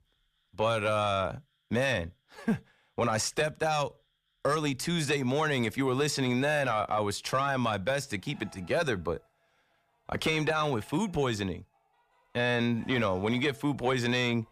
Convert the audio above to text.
But uh, man, when I stepped out early Tuesday morning, if you were listening then, I, I was trying my best to keep it together, but I came down with food poisoning. And, you know, when you get food poisoning,